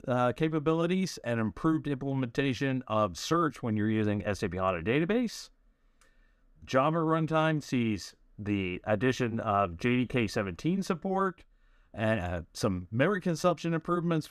capabilities and improved implementation of search when you're using SAP Auto Database. Java Runtime sees the addition of JDK 17 support and uh, some memory consumption improvements